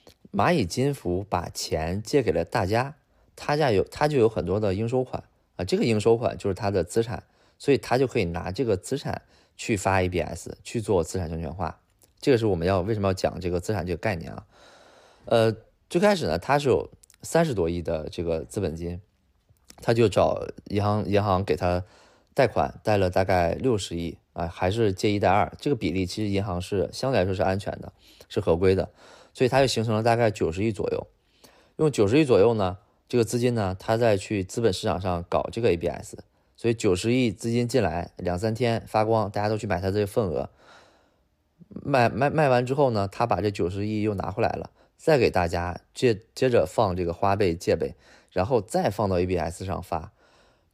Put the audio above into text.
蚂蚁金服把钱借给了大家，他家有他就有很多的应收款啊，这个应收款就是他的资产，所以他就可以拿这个资产。去发 ABS，去做资产证券化，这个是我们要为什么要讲这个资产这个概念啊？呃，最开始呢，他是有三十多亿的这个资本金，他就找银行，银行给他贷款，贷了大概六十亿啊、呃，还是借一贷二，这个比例其实银行是相对来说是安全的，是合规的，所以他就形成了大概九十亿左右，用九十亿左右呢，这个资金呢，他在去资本市场上搞这个 ABS。所以九十亿资金进来两三天发光，大家都去买他这个份额，卖卖卖完之后呢，他把这九十亿又拿回来了，再给大家借接,接着放这个花呗借呗，然后再放到 ABS 上发